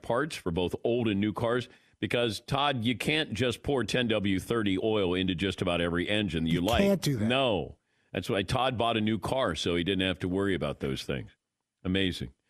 parts for both old and new cars because Todd, you can't just pour 10W30 oil into just about every engine that you, you can't like. Do that. No, that's why Todd bought a new car so he didn't have to worry about those things. Amazing.